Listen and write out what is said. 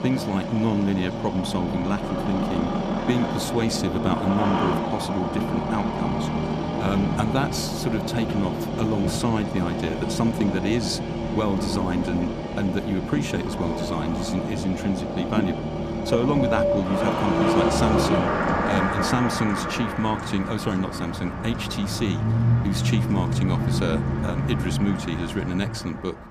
things like nonlinear problem solving, lateral thinking, being persuasive about a number of possible different outcomes, um, and that's sort of taken off alongside the idea that something that is well designed and and that you appreciate as well designed is in, is intrinsically valuable. So, along with Apple, you'd have companies like Samsung um, and Samsung's chief marketing. Oh, sorry, not Samsung, HTC, whose chief marketing officer um, Idris Muti has written an excellent book.